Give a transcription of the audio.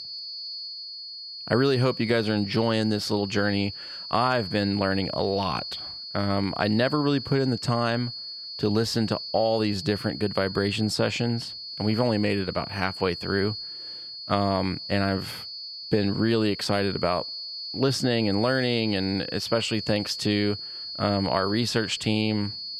I really hope you guys are enjoying this little journey. I've been learning a lot. Um, I never really put in the time to listen to all these different good vibration sessions, and we've only made it about halfway through. Um, and I've been really excited about listening and learning, and especially thanks to um, our research team,